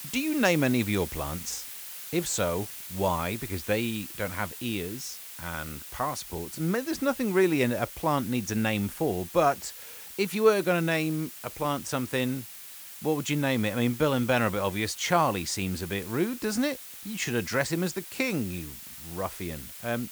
Do you name any of your plants? If so, why? Because they don't have ears and passports. There's nothing really a plant needs a name for. But if you were going to name a plant something, what would you name it? I mean, Bill and Ben are a bit obvious. Charlie seems a bit rude, doesn't it? You should address him as the King, you ruffian. Um,